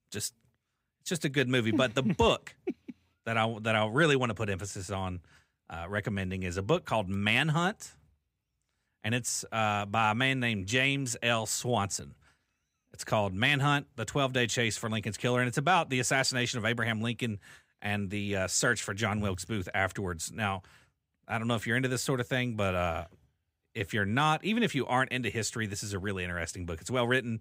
just it's just a good movie but the book that, I, that i really want to put emphasis on uh, recommending is a book called manhunt and it's uh, by a man named james l swanson it's called Manhunt, the 12 day chase for Lincoln's killer. And it's about the assassination of Abraham Lincoln and the uh, search for John Wilkes Booth afterwards. Now, I don't know if you're into this sort of thing, but uh, if you're not, even if you aren't into history, this is a really interesting book. It's well written,